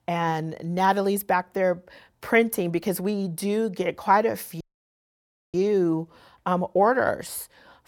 And Natalie's back there printing because we do get quite a few um, orders.